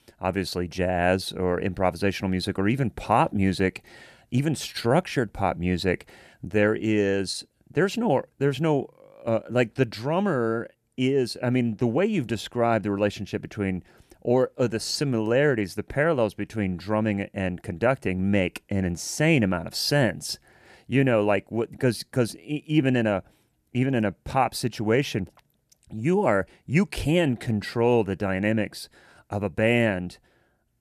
obviously jazz or improvisational music or even pop music, even structured pop music. There is, there's no, there's no, uh, like the drummer is, I mean, the way you've described the relationship between. Or, or the similarities, the parallels between drumming and conducting make an insane amount of sense. You know, like what? Because e- even in a even in a pop situation, you are you can control the dynamics of a band.